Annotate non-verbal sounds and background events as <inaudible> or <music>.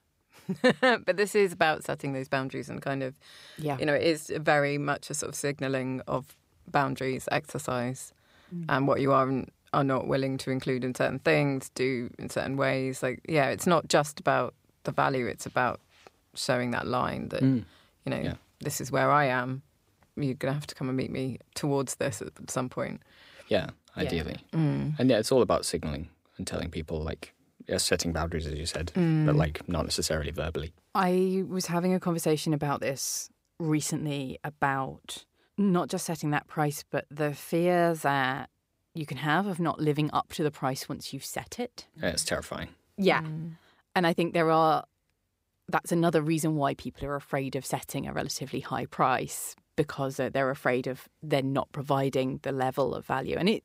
<laughs> but this is about setting those boundaries and kind of yeah. you know it is very much a sort of signalling of boundaries exercise mm. and what you aren't are not willing to include in certain things do in certain ways like yeah it's not just about the value it's about showing that line that mm. you know yeah. this is where i am you're going to have to come and meet me towards this at some point yeah ideally yeah. Mm. and yeah it's all about signalling and telling people like Yes, setting boundaries, as you said, mm. but like not necessarily verbally. I was having a conversation about this recently about not just setting that price, but the fear that you can have of not living up to the price once you've set it. Yeah, it's terrifying. Yeah. Mm. And I think there are, that's another reason why people are afraid of setting a relatively high price. Because they're afraid of they not providing the level of value, and it